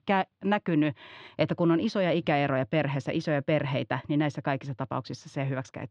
kä- näkynyt, että kun on isoja ikäeroja perheessä, isoja perheitä, niin näissä kaikissa tapauksissa se